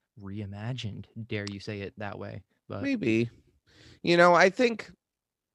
reimagined dare you say it that way but maybe you know i think